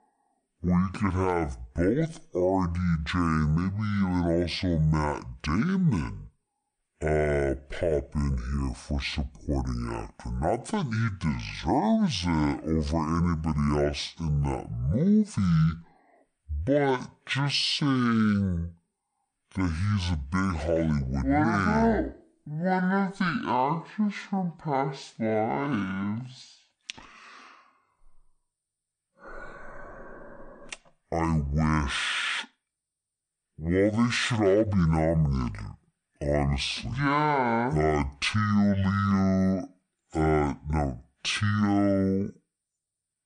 where you could have both RDJ and maybe even also Matt Damon uh, pop in here for Supporting Actor. Not that he deserves it over anybody else in that movie, but just saying that he's a big Hollywood what name. About one of the actors from past lives? I wish. Well, they should all be nominated, honestly. Yeah. Uh, Tio Liu, uh, no Tio,